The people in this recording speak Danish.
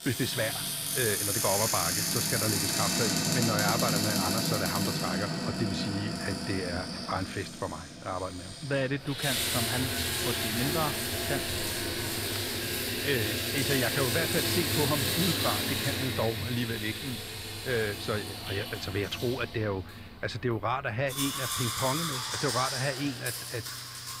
hvis det er svært, eller det går op ad bakke, så skal der lægges kræfter i. Men når jeg arbejder med Anders, så er det ham, der trækker, og det vil sige, at det er bare en fest for mig at arbejde med ham. Hvad er det, du kan, som han måske mindre kan? Øh, altså, jeg kan jo i hvert fald se på ham udefra. Det kan han dog alligevel ikke. Mm. Øh, så og jeg, altså, vil jeg tro, at det er, jo, altså, det er jo rart at have en at pingponge med. Altså, det er jo rart at have en, at, at